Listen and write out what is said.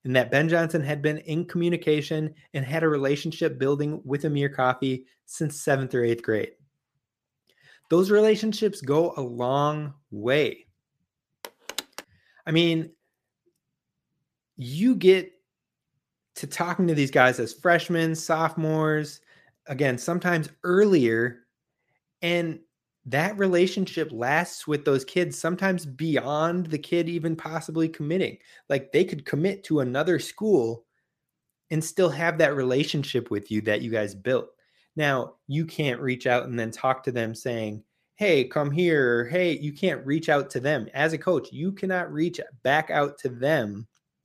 And that Ben Johnson had been in communication and had a relationship building with Amir Coffee since seventh or eighth grade. Those relationships go a long way. I mean, you get. To talking to these guys as freshmen, sophomores, again, sometimes earlier. And that relationship lasts with those kids, sometimes beyond the kid even possibly committing. Like they could commit to another school and still have that relationship with you that you guys built. Now, you can't reach out and then talk to them saying, hey, come here. Hey, you can't reach out to them. As a coach, you cannot reach back out to them.